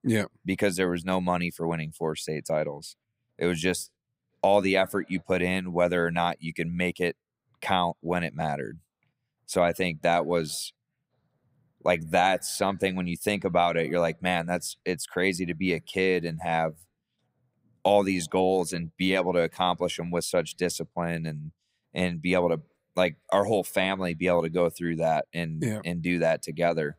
Yeah. Because there was no money for winning four state titles. It was just all the effort you put in whether or not you can make it count when it mattered. So I think that was like that's something when you think about it you're like man that's it's crazy to be a kid and have all these goals and be able to accomplish them with such discipline and and be able to like our whole family be able to go through that and yeah. and do that together